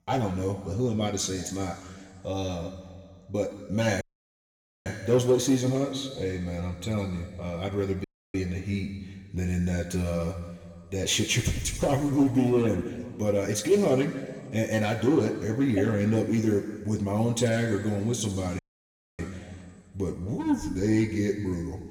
I don't know, but who am I to say it's not? Uh but man, those late season hunts, hey man, I'm telling you, uh, I'd rather be in the heat than in that uh that shit you're about to probably be in. But uh it's good hunting and, and I do it every year. I end up either with my own tag or going with somebody. But woof, they get brutal.